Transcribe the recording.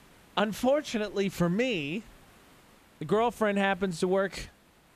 unfortunately for me, the girlfriend happens to work